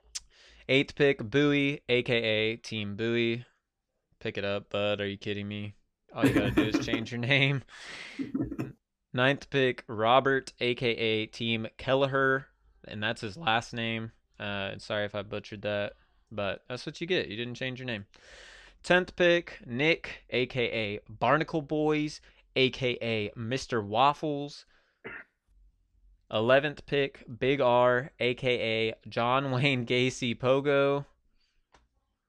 Eighth pick, Bowie, aka Team Bowie. Pick it up, bud. Are you kidding me? All you gotta do is change your name. Ninth pick, Robert, aka Team Kelleher, and that's his last name. Uh, Sorry if I butchered that, but that's what you get. You didn't change your name. Tenth pick, Nick, aka Barnacle Boys, aka Mr. Waffles. 11th pick big r a.k.a john wayne gacy pogo